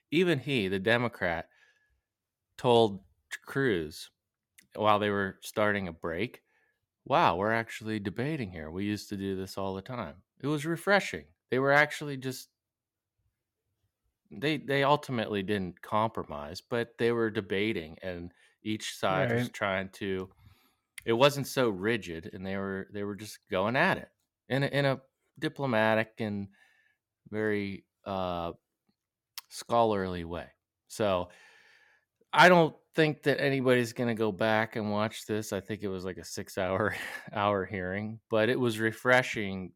even he, the democrat, told Cruz while they were starting a break. Wow, we're actually debating here. We used to do this all the time. It was refreshing. They were actually just they they ultimately didn't compromise, but they were debating and each side right. was trying to it wasn't so rigid, and they were they were just going at it in a, in a diplomatic and very uh, scholarly way. So I don't think that anybody's going to go back and watch this. I think it was like a six hour hour hearing, but it was refreshing